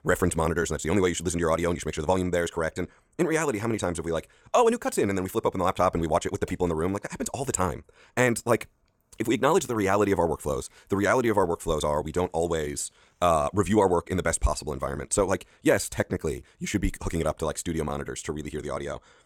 reference monitors, and that's the only way you should listen to your audio and you should make sure the volume there is correct. And in reality, how many times have we like, oh, a new cuts in? And then we flip open the laptop and we watch it with the people in the room? Like, that happens all the time. And like, if we acknowledge the reality of our workflows, the reality of our workflows are we don't always uh, review our work in the best possible environment. So, like, yes, technically, you should be hooking it up to like studio monitors to really hear the audio.